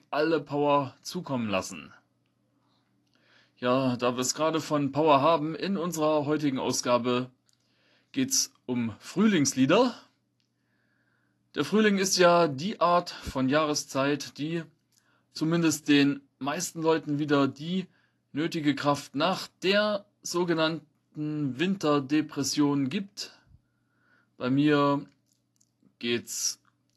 alle Power zukommen lassen. Ja, da wir es gerade von Power haben, in unserer heutigen Ausgabe geht es um Frühlingslieder. Der Frühling ist ja die Art von Jahreszeit, die zumindest den meisten Leuten wieder die nötige Kraft nach der sogenannten Winterdepression gibt. Bei mir... Geht's